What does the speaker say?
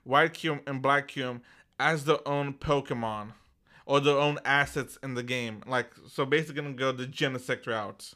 White Cube and Black Cube as their own Pokemon or their own assets in the game. Like so, basically going to go the Genesect route.